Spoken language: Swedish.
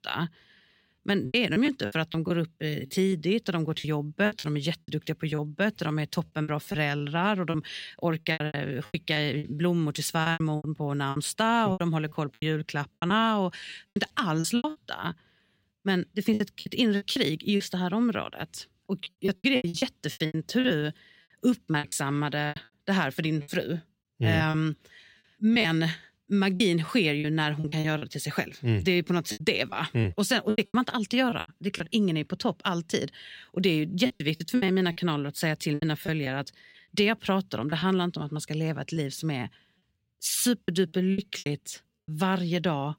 Men det är de ju inte, för att de går upp tidigt och de går till jobbet och de är jätteduktiga på jobbet och de är toppenbra föräldrar och de orkar skicka blommor till svärmor på Namsta och de håller koll på julklapparna. och de är inte alls lata. Men det finns ett, ett inre krig i just det här området. Och Jag tycker det är jättefint hur du uppmärksammade det här för din fru. Mm. Um, men magin sker ju när hon kan göra det till sig själv. Mm. Det är ju på något sätt det va. Mm. Och, sen, och det kan man inte alltid göra. Det är klart, ingen är på topp alltid. Och det är ju jätteviktigt för mig i mina kanaler att säga till mina följare att det jag pratar om, det handlar inte om att man ska leva ett liv som är superduper lyckligt varje dag,